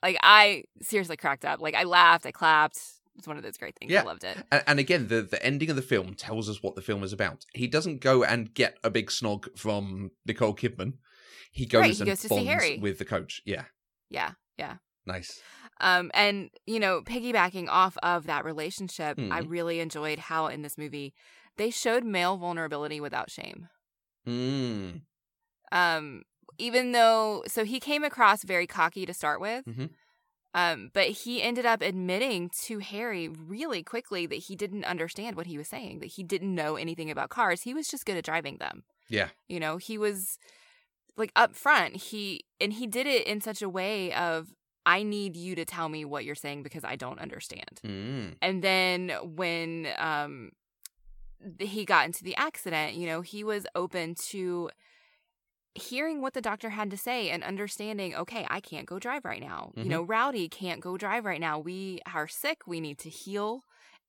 Like, I seriously cracked up. Like, I laughed. I clapped. It's one of those great things. Yeah. I loved it. And, and again, the the ending of the film tells us what the film is about. He doesn't go and get a big snog from Nicole Kidman. He goes, right, he goes and to bonds see harry with the coach. Yeah. Yeah. Yeah. Nice um, and you know, piggybacking off of that relationship, mm-hmm. I really enjoyed how, in this movie, they showed male vulnerability without shame mm. um, even though so he came across very cocky to start with, mm-hmm. um, but he ended up admitting to Harry really quickly that he didn't understand what he was saying, that he didn't know anything about cars, he was just good at driving them, yeah, you know, he was like up front he and he did it in such a way of. I need you to tell me what you're saying because I don't understand. Mm-hmm. And then when um he got into the accident, you know, he was open to hearing what the doctor had to say and understanding. Okay, I can't go drive right now. Mm-hmm. You know, Rowdy can't go drive right now. We are sick. We need to heal.